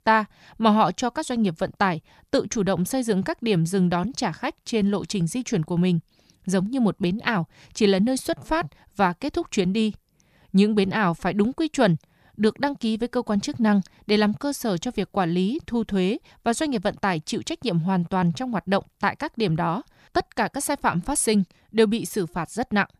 ta mà họ cho các doanh nghiệp vận tải tự chủ động xây dựng các điểm dừng đón trả khách trên lộ trình di chuyển của mình, giống như một bến ảo chỉ là nơi xuất phát và kết thúc chuyến đi. Những bến ảo phải đúng quy chuẩn được đăng ký với cơ quan chức năng để làm cơ sở cho việc quản lý, thu thuế và doanh nghiệp vận tải chịu trách nhiệm hoàn toàn trong hoạt động tại các điểm đó, tất cả các sai phạm phát sinh đều bị xử phạt rất nặng.